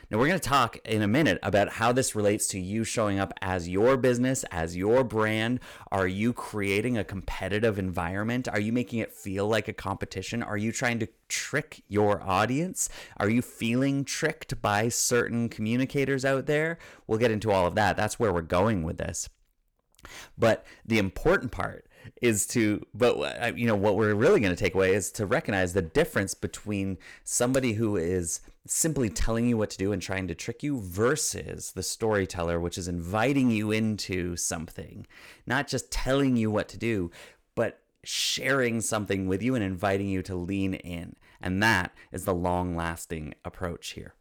Now, we're going to talk in a minute about how this relates to you showing up as your business, as your brand. Are you creating a competitive environment? Are you making it feel like a competition? Are you trying to trick your audience? Are you feeling tricked by certain communicators out there? We'll get into all of that. That's where we're going with this. But the important part is to, but you know, what we're really going to take away is to recognize the difference between somebody who is simply telling you what to do and trying to trick you versus the storyteller, which is inviting you into something, not just telling you what to do, but sharing something with you and inviting you to lean in. And that is the long lasting approach here.